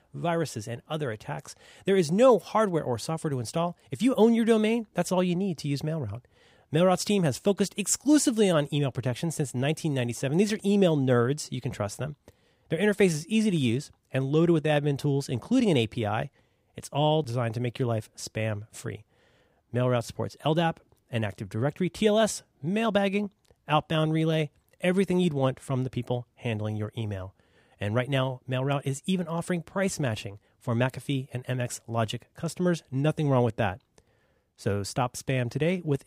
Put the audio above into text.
Viruses and other attacks. There is no hardware or software to install. If you own your domain, that's all you need to use MailRoute. MailRoute's team has focused exclusively on email protection since 1997. These are email nerds. You can trust them. Their interface is easy to use and loaded with admin tools, including an API. It's all designed to make your life spam free. MailRoute supports LDAP and Active Directory, TLS, mailbagging, outbound relay, everything you'd want from the people handling your email. And right now, MailRoute is even offering price matching for McAfee and MX Logic customers. Nothing wrong with that. So stop spam today with